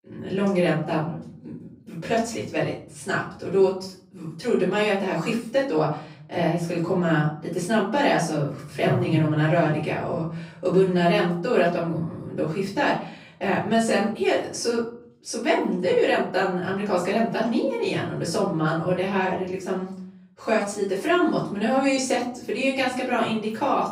långräntan plötsligt väldigt snabbt och då t- trodde man ju att det här skiftet då eh, skulle komma lite snabbare, alltså förändringen ja. mellan rörliga och, och bundna räntor, att de då skiftar. Eh, men sen he- så, så vände ju räntan, amerikanska räntan ner igen under sommaren och det här liksom sköts lite framåt, men nu har vi ju sett, för det är ju en ganska bra